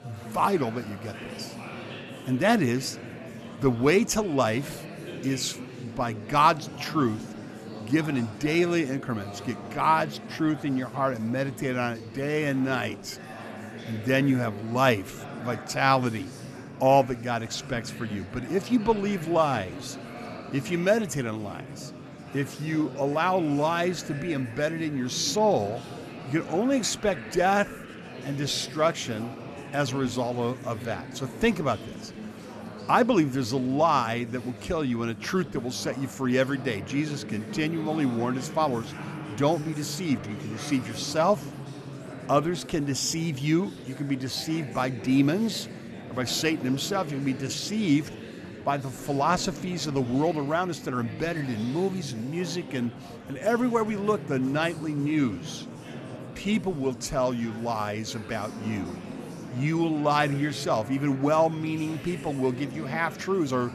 vital that you get this and that is the way to life is by god's truth given in daily increments get god's truth in your heart and meditate on it day and night and then you have life, vitality, all that God expects for you. But if you believe lies, if you meditate on lies, if you allow lies to be embedded in your soul, you can only expect death and destruction as a result of that. So think about this. I believe there's a lie that will kill you and a truth that will set you free every day. Jesus continually warned his followers don't be deceived. You can deceive yourself. Others can deceive you. You can be deceived by demons or by Satan himself. You can be deceived by the philosophies of the world around us that are embedded in movies and music and, and everywhere we look, the nightly news. People will tell you lies about you. You will lie to yourself. Even well meaning people will give you half truths, or,